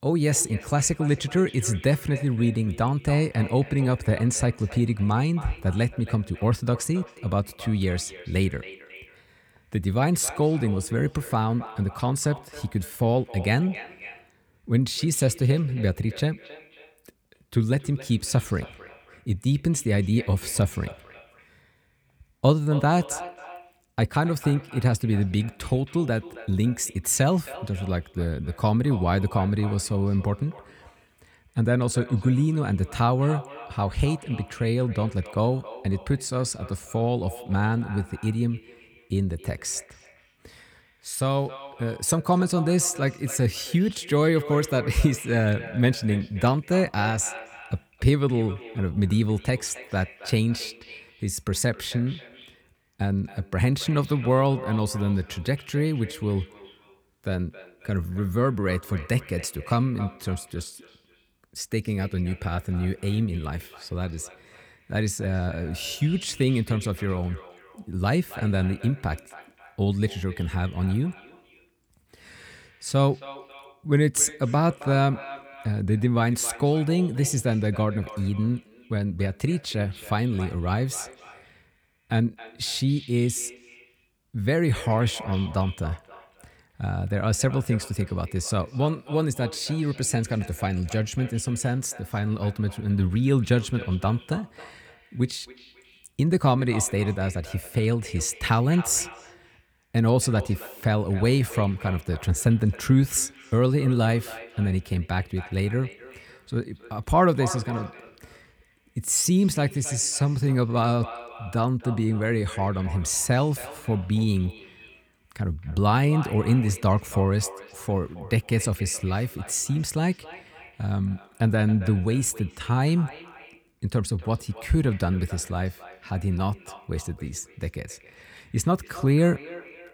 Oh, yes, in classical literature, it's definitely reading Dante and opening up the encyclopedic mind that let me come to orthodoxy about two years later. The divine scolding was very profound and the concept he could fall again when she says to him, Beatrice. To let him keep suffering. It deepens the idea of suffering. Other than that, I kind of think it has to be the big total that links itself in terms of like the, the comedy, why the comedy was so important. And then also Ugolino and the Tower, how hate and betrayal don't let go, and it puts us at the fall of man with the idiom in the text. So, uh, some comments on this like it's a huge joy, of course, that he's uh, mentioning Dante as. Pivotal kind of medieval text that changed his perception and apprehension of the world, and also then the trajectory, which will then kind of reverberate for decades to come in terms of just staking out a new path, a new aim in life. So that is that is a huge thing in terms of your own life, and then the impact old literature can have on you. So when it's about the uh, the divine scolding. this is then the Garden of Eden when Beatrice finally arrives and she is very harsh on Dante. Uh, there are several things to think about this. So one, one is that she represents kind of the final judgment in some sense, the final ultimate and the real judgment on Dante, which in the comedy is stated as that he failed his talents and also that he fell away from kind of the transcendent truths early in life. And then he came back to it later. So, a part of this is kind of, it seems like this is something about Dante being very hard on himself for being kind of blind or in this dark forest for decades of his life, it seems like. Um, and then the wasted time in terms of what he could have done with his life had he not wasted these decades. It's not clear